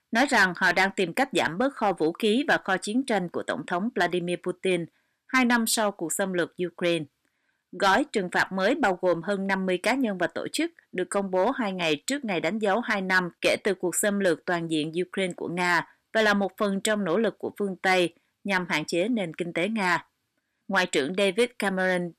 nói rằng họ đang tìm cách giảm bớt kho vũ khí và kho chiến tranh của Tổng thống Vladimir Putin hai năm sau cuộc xâm lược Ukraine. Gói trừng phạt mới bao gồm hơn 50 cá nhân và tổ chức, được công bố hai ngày trước ngày đánh dấu hai năm kể từ cuộc xâm lược toàn diện Ukraine của Nga và là một phần trong nỗ lực của phương Tây nhằm hạn chế nền kinh tế Nga. Ngoại trưởng David Cameron